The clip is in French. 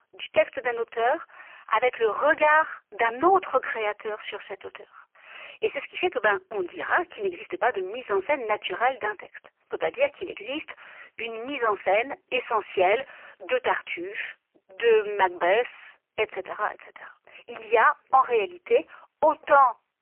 du texte d'un auteur avec le regard d'un autre créateur sur cet auteur. Et c'est ce qui fait que ben on dira qu'il n'existe pas de mise en scène naturelle d'un texte. On peut pas dire qu'il existe une mise en scène essentielle de Tartuffe, de Macbeth, etc., etc. Il y a en réalité autant